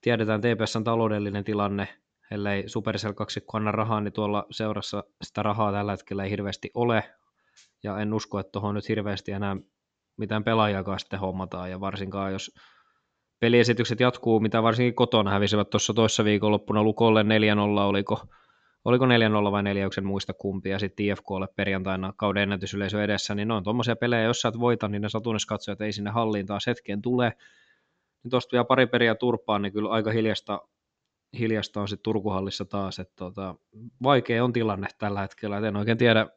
tiedetään TPS on taloudellinen tilanne ellei Supercell 2 anna rahaa, niin tuolla seurassa sitä rahaa tällä hetkellä ei hirveästi ole. Ja en usko, että tuohon nyt hirveästi enää mitään pelaajaa sitten hommataan. Ja varsinkaan, jos peliesitykset jatkuu, mitä varsinkin kotona hävisivät tuossa toissa viikonloppuna Lukolle 4-0, oliko, oliko 4-0 vai 4 yksen muista kumpia, ja sitten IFKlle perjantaina kauden ennätysyleisö edessä, niin noin, on tuommoisia pelejä, jos sä et voita, niin ne satunneskatsojat ei sinne halliin taas tulee. tule. Tuosta vielä pari peria turpaan, niin kyllä aika hiljasta hiljasta on sitten Turkuhallissa taas, että vaikea on tilanne tällä hetkellä, en oikein tiedä,